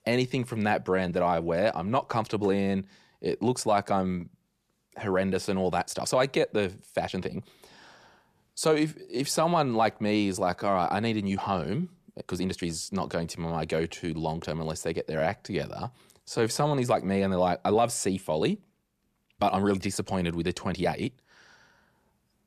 anything from that brand that I wear, I'm not comfortable in. It looks like I'm horrendous and all that stuff. So I get the fashion thing. So if, if someone like me is like, all right, I need a new home, because industry is not going to be my go to long term unless they get their act together. So if someone is like me and they're like, I love sea folly. But I'm really disappointed with the 28.